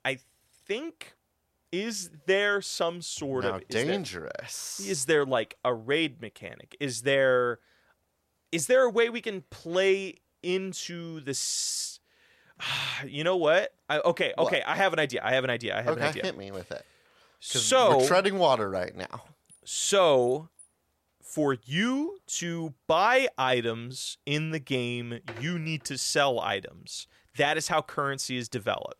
i think Is there some sort of dangerous? Is there like a raid mechanic? Is there, is there a way we can play into this? You know what? Okay, okay, I have an idea. I have an idea. I have an idea. Hit me with it. So we're treading water right now. So for you to buy items in the game, you need to sell items. That is how currency is